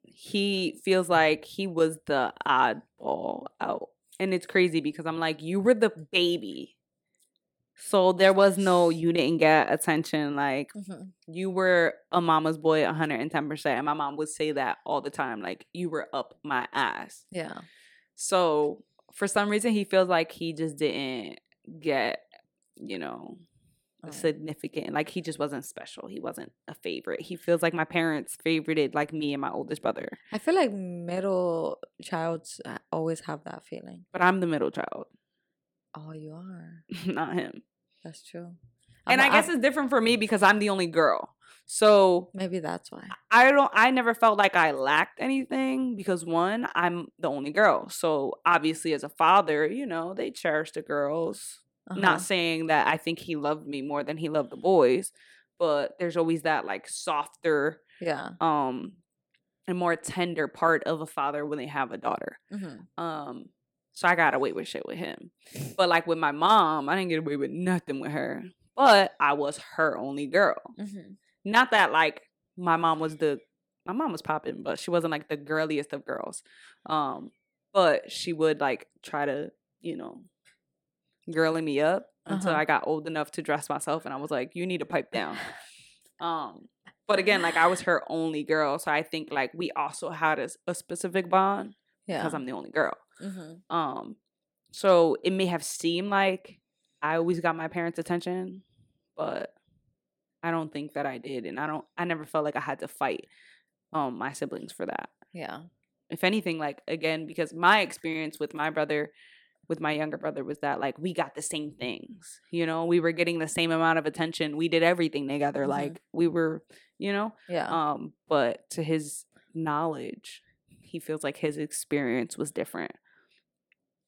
he feels like he was the oddball out. And it's crazy because I'm like, you were the baby. So there was no, you didn't get attention. Like, mm-hmm. you were a mama's boy 110%. And my mom would say that all the time. Like, you were up my ass. Yeah. So for some reason, he feels like he just didn't get, you know. Right. significant. Like he just wasn't special. He wasn't a favorite. He feels like my parents favored like me and my oldest brother. I feel like middle childs always have that feeling. But I'm the middle child. Oh you are. Not him. That's true. And well, I, I guess it's different for me because I'm the only girl. So maybe that's why. I don't I never felt like I lacked anything because one, I'm the only girl. So obviously as a father, you know, they cherish the girls. Uh-huh. Not saying that I think he loved me more than he loved the boys, but there's always that like softer, yeah, um, and more tender part of a father when they have a daughter. Mm-hmm. Um, so I got away with shit with him, but like with my mom, I didn't get away with nothing with her. But I was her only girl. Mm-hmm. Not that like my mom was the my mom was popping, but she wasn't like the girliest of girls. Um, but she would like try to you know girling me up until uh-huh. i got old enough to dress myself and i was like you need to pipe down um, but again like i was her only girl so i think like we also had a, a specific bond yeah. because i'm the only girl uh-huh. um, so it may have seemed like i always got my parents attention but i don't think that i did and i don't i never felt like i had to fight um, my siblings for that yeah if anything like again because my experience with my brother with my younger brother, was that like we got the same things, you know? We were getting the same amount of attention. We did everything together. Mm-hmm. Like we were, you know? Yeah. Um, but to his knowledge, he feels like his experience was different.